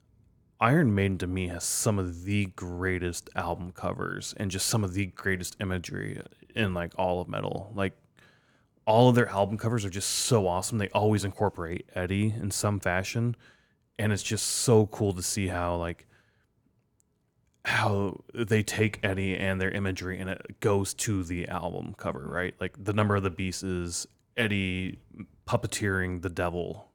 Iron Maiden to me has some of the greatest album covers and just some of the greatest imagery in like all of Metal. Like all of their album covers are just so awesome. They always incorporate Eddie in some fashion. And it's just so cool to see how, like, how they take Eddie and their imagery and it goes to the album cover, right? Like, The Number of the Beasts is Eddie puppeteering the devil.